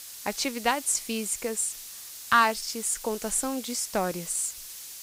atividades físicas, artes, contação de histórias.